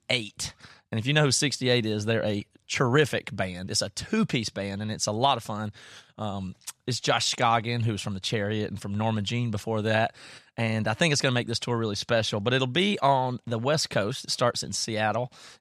And if you know who 68 is, they're a terrific band. It's a two piece band, and it's a lot of fun. Um, it's Josh Scoggin, who was from The Chariot and from Norma Jean before that. And I think it's going to make this tour really special, but it'll be on the West Coast. It starts in Seattle